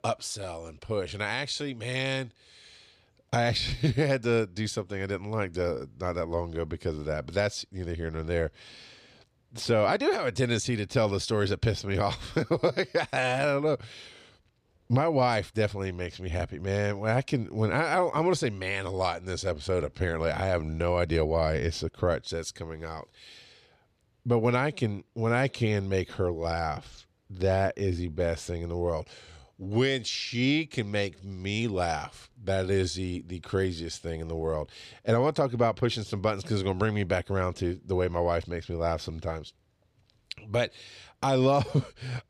upsell and push. And I actually, man. I actually had to do something I didn't like to, not that long ago because of that but that's neither here nor there so I do have a tendency to tell the stories that piss me off like, I don't know my wife definitely makes me happy man when I can when I I want to say man a lot in this episode apparently I have no idea why it's a crutch that's coming out but when I can when I can make her laugh that is the best thing in the world when she can make me laugh that is the the craziest thing in the world and I want to talk about pushing some buttons because it's gonna bring me back around to the way my wife makes me laugh sometimes but I love